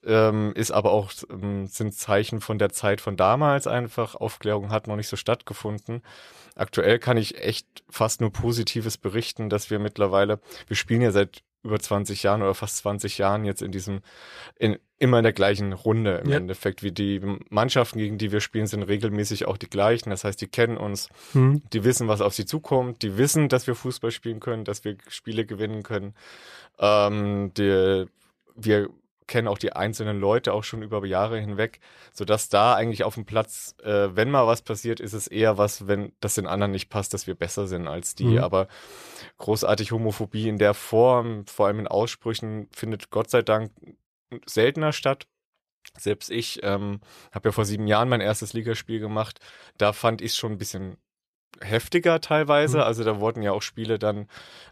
ähm, ist aber auch ähm, sind Zeichen von der Zeit von damals einfach. Aufklärung hat noch nicht so stattgefunden. Aktuell kann ich echt fast nur Positives berichten, dass wir mittlerweile wir spielen ja seit über 20 Jahren oder fast 20 Jahren jetzt in diesem, in, immer in der gleichen Runde im yep. Endeffekt, wie die Mannschaften, gegen die wir spielen, sind regelmäßig auch die gleichen, das heißt, die kennen uns, hm. die wissen, was auf sie zukommt, die wissen, dass wir Fußball spielen können, dass wir Spiele gewinnen können, ähm, die, wir, kennen auch die einzelnen Leute auch schon über Jahre hinweg, so dass da eigentlich auf dem Platz, äh, wenn mal was passiert, ist es eher was, wenn das den anderen nicht passt, dass wir besser sind als die. Mhm. Aber großartig Homophobie in der Form, vor allem in Aussprüchen, findet Gott sei Dank seltener statt. Selbst ich ähm, habe ja vor sieben Jahren mein erstes Ligaspiel gemacht. Da fand ich schon ein bisschen Heftiger teilweise. Hm. Also da wurden ja auch Spiele dann